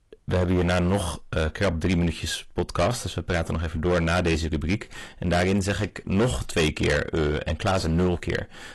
we hebben hierna nog uh, krap drie minuutjes podcast. Dus we praten nog even door na deze rubriek. En daarin zeg ik nog twee keer uh, en Klaas een nul keer.